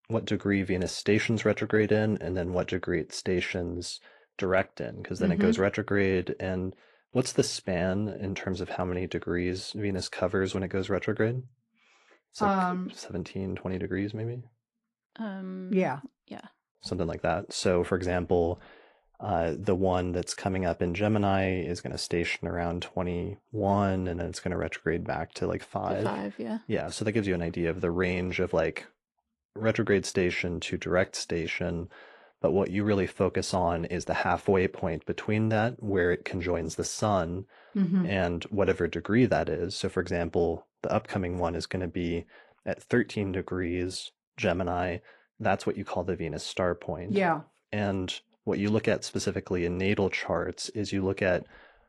what degree Venus stations retrograde in and then what degree it stations direct in because then mm-hmm. it goes retrograde. And what's the span in terms of how many degrees Venus covers when it goes retrograde? Like um, 17, 20 degrees, maybe? Um, yeah. Yeah. Something like that. So, for example, uh, the one that's coming up in Gemini is going to station around 21 and then it's going to retrograde back to like five. To five. Yeah. Yeah. So, that gives you an idea of the range of like retrograde station to direct station. But what you really focus on is the halfway point between that where it conjoins the sun mm-hmm. and whatever degree that is. So, for example, the upcoming one is going to be at 13 degrees Gemini. That's what you call the Venus star point. Yeah. And what you look at specifically in natal charts is you look at